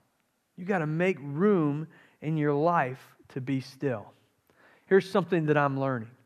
you got to make room in your life to be still here's something that i'm learning